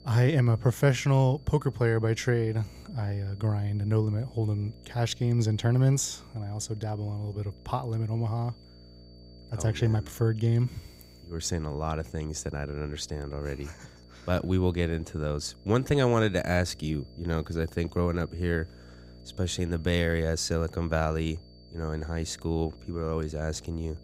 I am a professional poker player by trade. I uh, grind a no limit holding cash games and tournaments. And I also dabble in a little bit of Pot Limit Omaha. That's oh, actually man. my preferred game. You were saying a lot of things that I do not understand already. but we will get into those. One thing I wanted to ask you, you know, cuz I think growing up here, especially in the Bay Area, Silicon Valley, you know, in high school, people are always asking you,